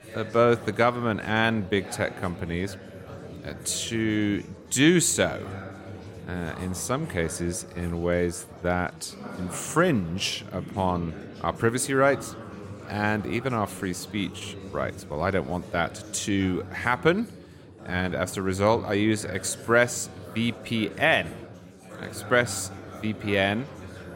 both the government and big tech companies to do so. Uh, in some cases, in ways that infringe upon our privacy rights and even our free speech rights. Well, I don't want that to happen. And as a result, I use ExpressVPN. ExpressVPN